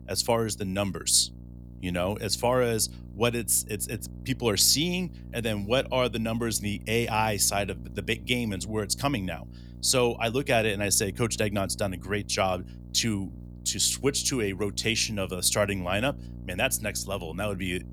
as far as the numbers you know as far as what it's it's it's people are seeing and then what are the numbers in the ai side of the big game and where it's coming now so i look at it and i say coach dagnon's done a great job to to switch to a rotation of a starting lineup man that's next level and that would be